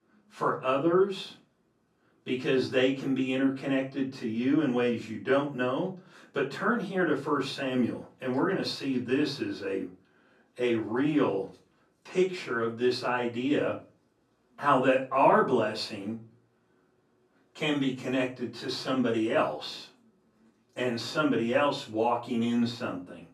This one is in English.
for others, because they can be interconnected to you in ways you don't know. But turn here to 1 Samuel, and we're going to see this is a, a real picture of this idea how that our blessing can be connected to somebody else and somebody else walking in something.